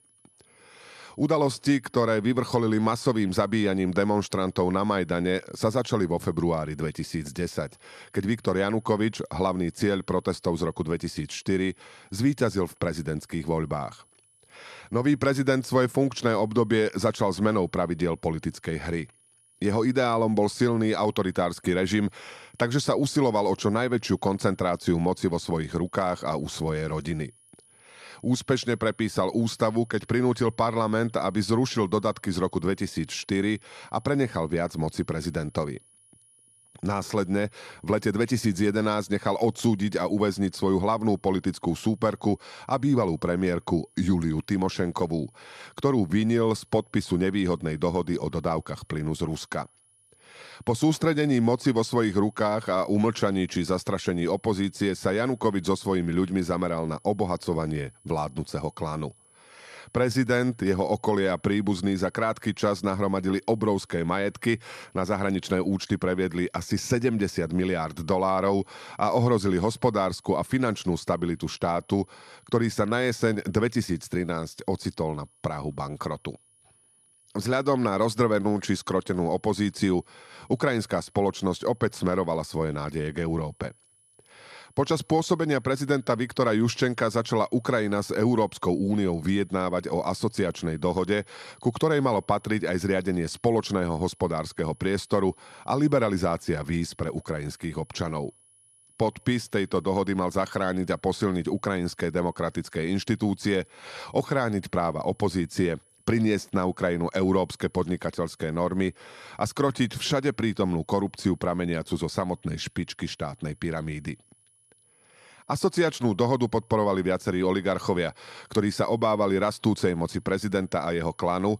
Udalosti, ktoré vyvrcholili masovým zabíjaním demonstrantov na Majdane, sa začali vo februári 2010, keď Viktor Janukovič, hlavný cieľ protestov z roku 2004, zvíťazil v prezidentských voľbách. Nový prezident svoje funkčné obdobie začal zmenou pravidiel politickej hry. Jeho ideálom bol silný autoritársky režim, takže sa usiloval o čo najväčšiu koncentráciu moci vo svojich rukách a u svojej rodiny úspešne prepísal ústavu, keď prinútil parlament, aby zrušil dodatky z roku 2004 a prenechal viac moci prezidentovi. Následne v lete 2011 nechal odsúdiť a uväzniť svoju hlavnú politickú súperku a bývalú premiérku Juliu Timošenkovú, ktorú vinil z podpisu nevýhodnej dohody o dodávkach plynu z Ruska. Po sústredení moci vo svojich rukách a umlčaní či zastrašení opozície sa Janukovič so svojimi ľuďmi zameral na obohacovanie vládnúceho klánu. Prezident, jeho okolie a príbuzní za krátky čas nahromadili obrovské majetky, na zahraničné účty previedli asi 70 miliárd dolárov a ohrozili hospodárskú a finančnú stabilitu štátu, ktorý sa na jeseň 2013 ocitol na Prahu bankrotu. Vzhľadom na rozdrvenú či skrotenú opozíciu, ukrajinská spoločnosť opäť smerovala svoje nádeje k Európe. Počas pôsobenia prezidenta Viktora Juščenka začala Ukrajina s Európskou úniou vyjednávať o asociačnej dohode, ku ktorej malo patriť aj zriadenie spoločného hospodárskeho priestoru a liberalizácia výz pre ukrajinských občanov. Podpis tejto dohody mal zachrániť a posilniť ukrajinské demokratické inštitúcie, ochrániť práva opozície priniesť na Ukrajinu európske podnikateľské normy a skrotiť všade prítomnú korupciu prameniacu zo samotnej špičky štátnej pyramídy. Asociačnú dohodu podporovali viacerí oligarchovia, ktorí sa obávali rastúcej moci prezidenta a jeho klanu